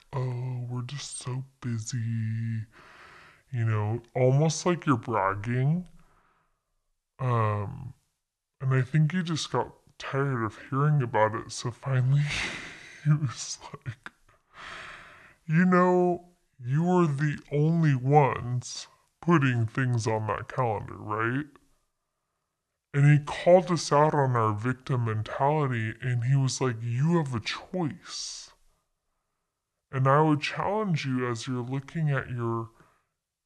oh, we're just so busy, you know, almost like you're bragging. Um, and I think he just got tired of hearing about it. So finally he was like, you know, you are the only ones putting things on that calendar, right? And he called us out on our victim mentality and he was like, you have a choice. And I would challenge you as you're looking at your